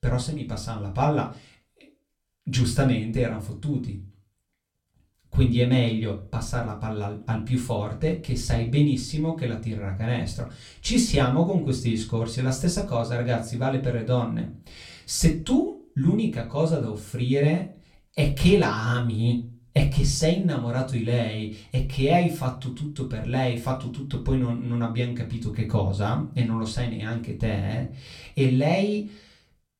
però se mi passavano la palla, giustamente erano fottuti. Quindi è meglio passare la palla al, al più forte che sai benissimo che la tirerà a canestro. Ci siamo con questi discorsi. La stessa cosa, ragazzi, vale per le donne. Se tu l'unica cosa da offrire è che la ami, è che sei innamorato di lei, è che hai fatto tutto per lei, fatto tutto poi non, non abbiamo capito che cosa e non lo sai neanche te, e lei